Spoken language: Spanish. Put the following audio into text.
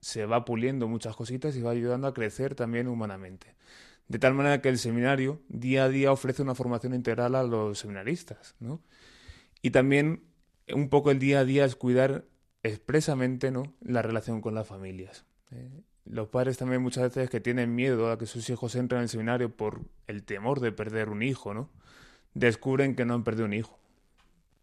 se va puliendo muchas cositas y va ayudando a crecer también humanamente. De tal manera que el seminario día a día ofrece una formación integral a los seminaristas, ¿no? Y también un poco el día a día es cuidar expresamente, ¿no? la relación con las familias. ¿eh? Los padres también muchas veces que tienen miedo a que sus hijos entren al en seminario por el temor de perder un hijo, ¿no? Descubren que no han perdido un hijo,